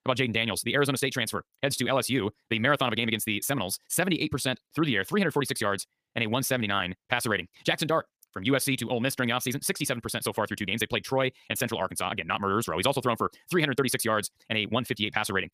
about Jaden Daniels, the Arizona State transfer heads to LSU. The marathon of a game against the Seminoles: 78% through the year, 346 yards, and a 179 passer rating. Jackson Dart from usc to ole miss during the offseason 67% so far through two games they've played troy and central arkansas again not murderers row he's also thrown for 336 yards and a 158 passer rating